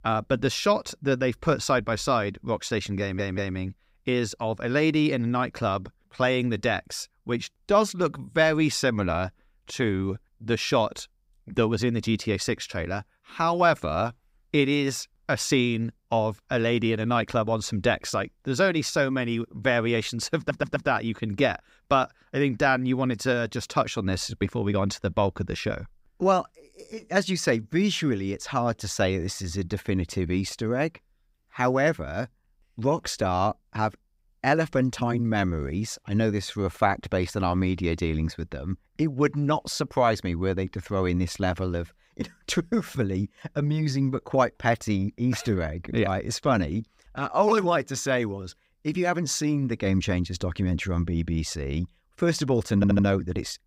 Uh, but the shot that they've put side by side, Rockstation Gaming, is of a lady in a nightclub playing the decks, which does look very similar to the shot that was in the GTA 6 trailer. However, it is a scene of a lady in a nightclub on some decks like there's only so many variations of that you can get but i think dan you wanted to just touch on this before we go into the bulk of the show well it, as you say visually it's hard to say this is a definitive easter egg however rockstar have elephantine memories i know this for a fact based on our media dealings with them it would not surprise me were they to throw in this level of you know, truthfully amusing but quite petty easter egg yeah right? it's funny uh, all i'd like to say was if you haven't seen the game changers documentary on bbc first of all to note that it's